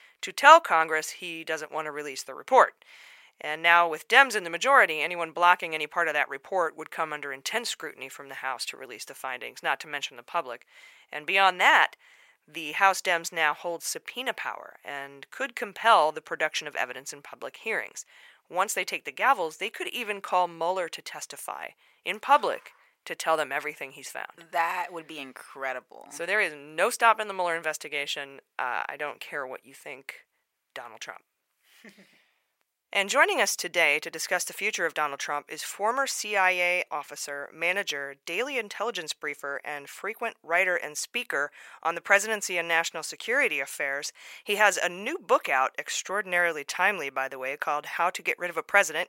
to tell Congress he doesn't want to release the report. And now, with Dems in the majority, anyone blocking any part of that report would come under intense scrutiny from the House to release the findings, not to mention the public. And beyond that, the House Dems now hold subpoena power and could compel the production of evidence in public hearings. Once they take the gavels, they could even call Mueller to testify in public to tell them everything he's found. That would be incredible. So there is no stop in the Mueller investigation. Uh, I don't care what you think, Donald Trump. And joining us today to discuss the future of Donald Trump is former CIA officer, manager, daily intelligence briefer, and frequent writer and speaker on the presidency and national security affairs. He has a new book out, extraordinarily timely, by the way, called How to Get Rid of a President